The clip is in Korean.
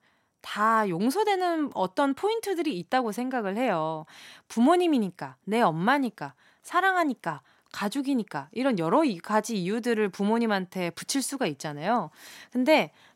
다 용서되는 어떤 포인트들이 있다고 생각을 해요. 부모님이니까, 내 엄마니까, 사랑하니까, 가족이니까 이런 여러 가지 이유들을 부모님한테 붙일 수가 있잖아요. 근데